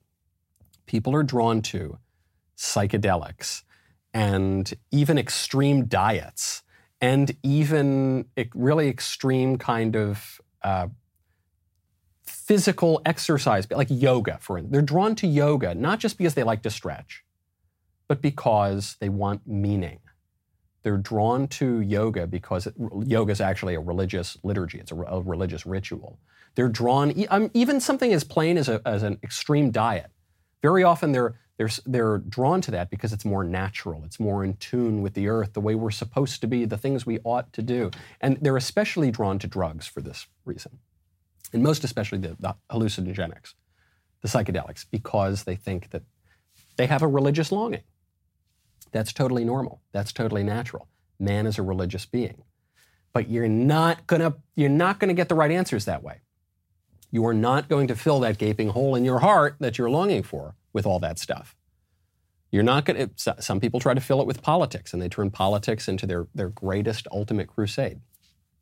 people are drawn to psychedelics and even extreme diets and even really extreme kind of uh, Physical exercise like yoga for instance. they're drawn to yoga, not just because they like to stretch, but because they want meaning. They're drawn to yoga because yoga is actually a religious liturgy, it's a, a religious ritual. They're drawn even something as plain as, a, as an extreme diet, very often they're, they're, they're drawn to that because it's more natural. It's more in tune with the earth, the way we're supposed to be, the things we ought to do. And they're especially drawn to drugs for this reason and most especially the, the hallucinogenics, the psychedelics, because they think that they have a religious longing. that's totally normal. that's totally natural. man is a religious being. but you're not going to get the right answers that way. you're not going to fill that gaping hole in your heart that you're longing for with all that stuff. you're not going to. So, some people try to fill it with politics, and they turn politics into their, their greatest, ultimate crusade.